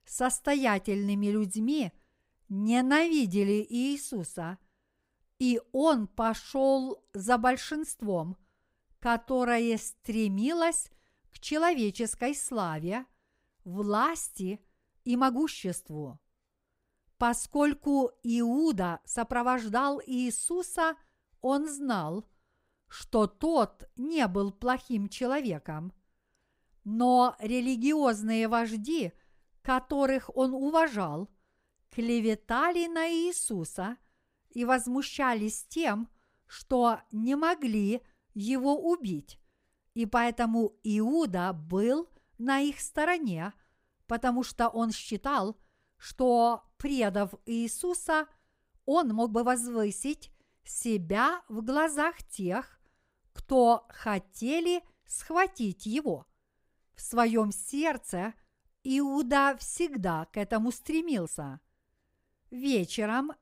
состоятельными людьми, ненавидели Иисуса. И он пошел за большинством, которое стремилось к человеческой славе, власти и могуществу. Поскольку Иуда сопровождал Иисуса, он знал, что тот не был плохим человеком, но религиозные вожди, которых он уважал, клеветали на Иисуса и возмущались тем, что не могли его убить. И поэтому Иуда был на их стороне, потому что он считал, что предав Иисуса, он мог бы возвысить себя в глазах тех, кто хотели схватить его. В своем сердце Иуда всегда к этому стремился. Вечером